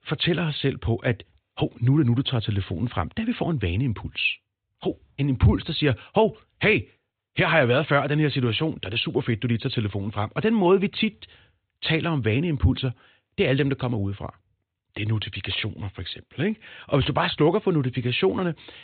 fortæller os selv på, at nu er det nu, du tager telefonen frem, der vi får en vaneimpuls. en impuls, der siger, hey, her har jeg været før i den her situation, der er det super fedt, du lige tager telefonen frem. Og den måde, vi tit taler om vaneimpulser, det er alle dem, der kommer udefra. Det er notifikationer for eksempel. Ikke? Og hvis du bare slukker for notifikationerne,